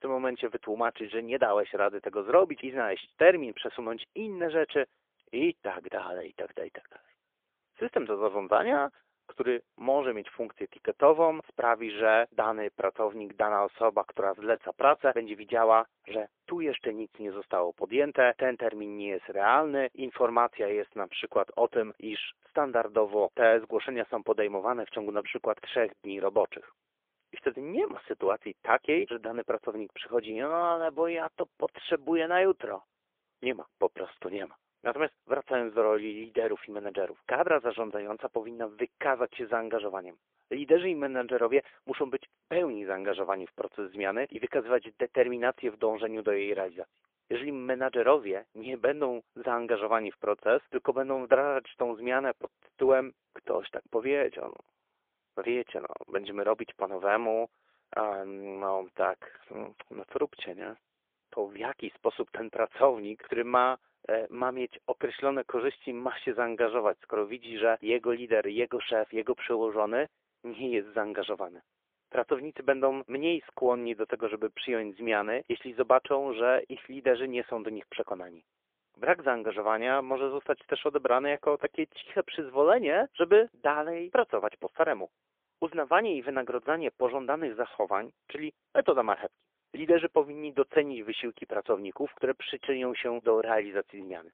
tym momencie wytłumaczyć, że nie dałeś rady tego zrobić i znaleźć termin, przesunąć inne rzeczy i tak dalej, i tak dalej, i tak dalej. System do zarządzania, który może mieć funkcję etykietową, sprawi, że dany pracownik, dana osoba, która zleca pracę, będzie widziała, że tu jeszcze nic nie zostało podjęte, ten termin nie jest realny, informacja jest na przykład o tym, iż standardowo te zgłoszenia są podejmowane w ciągu na przykład trzech dni roboczych. I wtedy nie ma sytuacji takiej, że dany pracownik przychodzi, no ale bo ja to potrzebuję na jutro. Nie ma, po prostu nie ma. Natomiast wracając do roli liderów i menedżerów, kadra zarządzająca powinna wykazać się zaangażowaniem. Liderzy i menedżerowie muszą być w pełni zaangażowani w proces zmiany i wykazywać determinację w dążeniu do jej realizacji. Jeżeli menedżerowie nie będą zaangażowani w proces, tylko będą wdrażać tą zmianę pod tytułem ktoś tak powiedział No wiecie, no będziemy robić panowemu no tak, no, no to róbcie, nie? To w jaki sposób ten pracownik, który ma, e, ma mieć określone korzyści, ma się zaangażować, skoro widzi, że jego lider, jego szef, jego przełożony nie jest zaangażowany. Pracownicy będą mniej skłonni do tego, żeby przyjąć zmiany, jeśli zobaczą, że ich liderzy nie są do nich przekonani. Brak zaangażowania może zostać też odebrany jako takie ciche przyzwolenie, żeby dalej pracować po staremu. Uznawanie i wynagrodzanie pożądanych zachowań, czyli metoda marchewki. Liderzy powinni docenić wysiłki pracowników, które przyczynią się do realizacji zmiany.